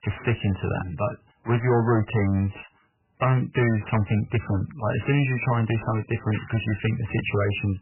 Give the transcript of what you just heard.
just sticking to that. Like with your routines, don't do something different. Like as soon as you try and do something different because you think the situation's